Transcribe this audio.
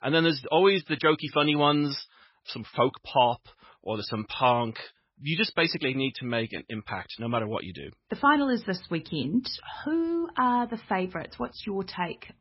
and then there's always the jokey funny ones some folk pop or there's some punk you just basically need to make an impact no matter what you do the final is this weekend who are the favourites what's your take